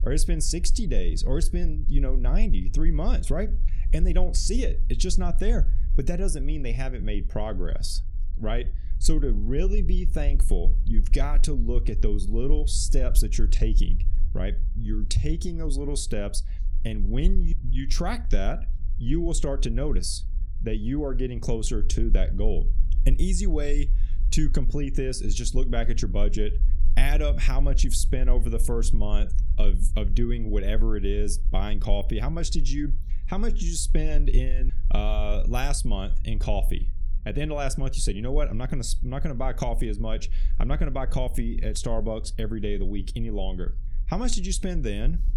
or it's been 60 days, or it's been, you know, 90, three months, right? And they don't see it. It's just not there. But that doesn't mean they haven't made progress, right? So to really be thankful, you've got to look at those little steps that you're taking, right? You're taking those little steps and when you, you track that you will start to notice that you are getting closer to that goal an easy way to complete this is just look back at your budget add up how much you've spent over the first month of, of doing whatever it is buying coffee how much did you how much did you spend in uh, last month in coffee at the end of last month you said you know what i'm not gonna i'm not gonna buy coffee as much i'm not gonna buy coffee at starbucks every day of the week any longer how much did you spend then